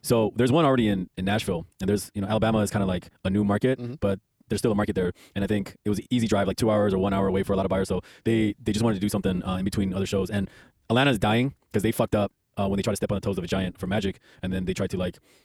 So there's one already in, in nashville and there's you know alabama is kind of like a new market mm-hmm. but there's still a market there and i think it was easy drive like two hours or one hour away for a lot of buyers so they they just wanted to do something uh in between other shows and alana is dying because they fucked up uh when they try to step on the toes of a giant for magic and then they try to like